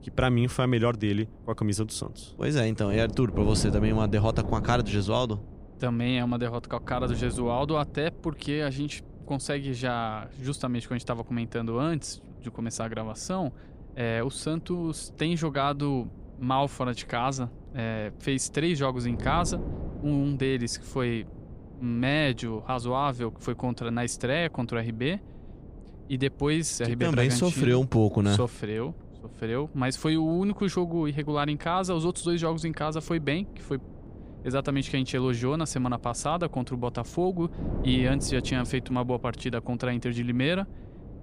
que para mim foi a melhor dele com a camisa do Santos. Pois é, então, e Arthur, pra você também uma derrota com a cara do Jesualdo? Também é uma derrota com a cara do Gesualdo, até porque a gente consegue já, justamente como a gente estava comentando antes de começar a gravação, é, o Santos tem jogado mal fora de casa, é, fez três jogos em casa, um deles que foi médio, razoável, que foi contra na estreia, contra o RB, e depois... E RB também Tragantino, sofreu um pouco, né? Sofreu, sofreu, mas foi o único jogo irregular em casa, os outros dois jogos em casa foi bem, que foi Exatamente o que a gente elogiou na semana passada contra o Botafogo e antes já tinha feito uma boa partida contra a Inter de Limeira,